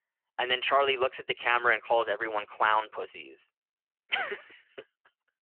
And then Charlie looks at the camera and calls everyone clown pussies.